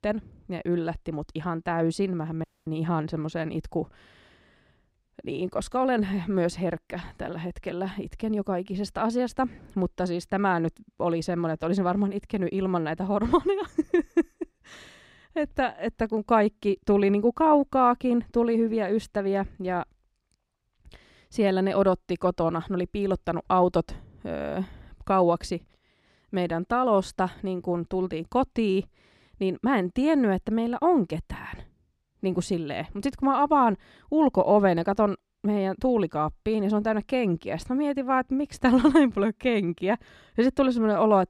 ja yllätti mut ihan täysin. Mähän meni ihan semmoiseen itku... Niin, koska olen myös herkkä tällä hetkellä. Itken jo kaikisesta asiasta. Mutta siis tämä nyt oli semmoinen, että olisin varmaan itkenyt ilman näitä hormoneja. <lopit-> että, että, kun kaikki tuli niin kuin kaukaakin, tuli hyviä ystäviä ja siellä ne odotti kotona. Ne oli piilottanut autot... Öö, kauaksi meidän talosta, niin kun tultiin kotiin, niin mä en tiennyt, että meillä on ketään. Niin kuin silleen. Mutta sitten kun mä avaan ulkooven ja katson meidän tuulikaappiin, niin se on täynnä kenkiä. Sitten mä mietin vaan, että miksi täällä on näin paljon kenkiä. Ja sitten tuli semmoinen olo,